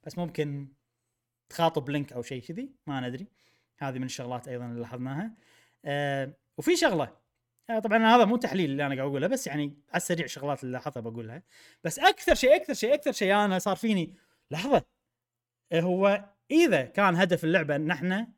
بس ممكن تخاطب لينك او شيء كذي ما ندري هذه من الشغلات ايضا اللي لاحظناها أه وفي شغله طبعا هذا مو تحليل اللي انا قاعد اقوله بس يعني على السريع شغلات اللي لاحظتها بقولها بس اكثر شيء اكثر شيء اكثر شيء انا صار فيني لحظه هو اذا كان هدف اللعبه ان احنا